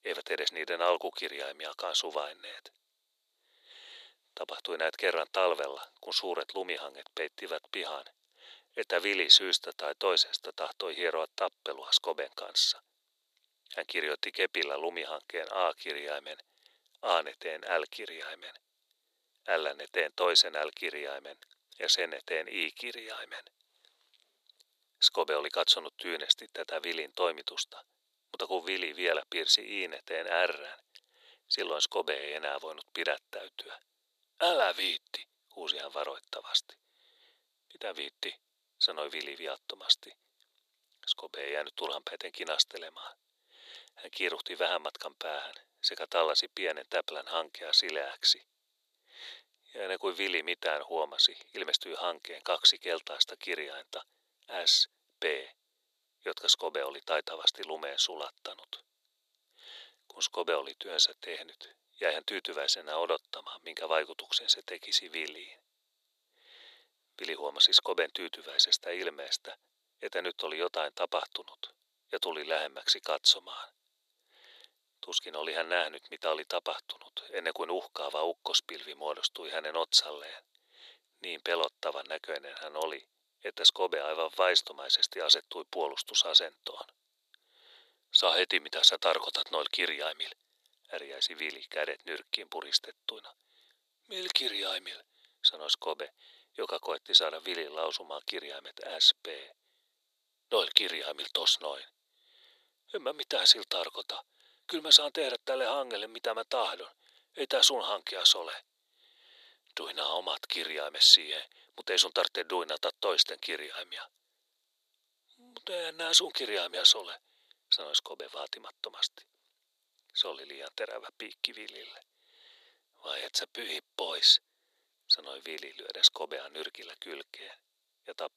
eivät edes niiden alkukirjaimiakaan suvainneet tapahtui näet kerran talvella, kun suuret lumihanget peittivät pihan, että Vili syystä tai toisesta tahtoi hieroa tappelua Skoben kanssa. Hän kirjoitti kepillä lumihankkeen A-kirjaimen, a eteen L-kirjaimen, l eteen toisen L-kirjaimen ja sen eteen I-kirjaimen. Skobe oli katsonut tyynesti tätä Vilin toimitusta, mutta kun Vili vielä piirsi I-n eteen R, silloin Skobe ei enää voinut pidättäytyä. Älä viitti, huusi hän varoittavasti. Mitä viitti, sanoi Vili viattomasti. Skobe ei jäänyt turhan kinastelemaan. Hän kiiruhti vähän matkan päähän sekä tallasi pienen täplän hankea sileäksi. Ja ennen kuin Vili mitään huomasi, ilmestyi hankeen kaksi keltaista kirjainta, S, P, jotka Skobe oli taitavasti lumeen sulattanut. Kun Skobe oli työnsä tehnyt, jäi hän tyytyväisenä odottamaan, minkä vaikutuksen se tekisi Viliin. Vili huomasi Skoben tyytyväisestä ilmeestä, että nyt oli jotain tapahtunut ja tuli lähemmäksi katsomaan. Tuskin oli hän nähnyt, mitä oli tapahtunut, ennen kuin uhkaava ukkospilvi muodostui hänen otsalleen. Niin pelottavan näköinen hän oli, että Skobe aivan vaistomaisesti asettui puolustusasentoon. Sa heti, mitä sä tarkoitat noil kirjaimille, pärjäisi vili kädet nyrkkiin puristettuina. Mil kirjaimil, sanoi Kobe, joka koetti saada vilin lausumaan kirjaimet SP. Noil kirjaimil tos noin. En mä mitään sillä tarkoita. Kyllä mä saan tehdä tälle hangelle mitä mä tahdon. Ei tää sun hankias ole. Duinaa omat kirjaime siihen, mutta ei sun tarvitse duinata toisten kirjaimia. Mutta ei enää sun kirjaimia ole, sanoi Kobe vaatimattomasti se oli liian terävä piikki Vilille. Vai et sä pyhi pois, sanoi Vili lyödä skobea nyrkillä kylkeen ja